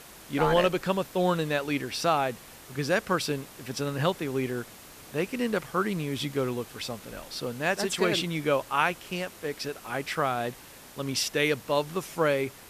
Got don't want it. to become a thorn in that leader's side because that person, if it's an unhealthy leader, they could end up hurting you as you go to look for something else. So in that that's situation, good. you go, "I can't fix it. I tried." Let me stay above the fray,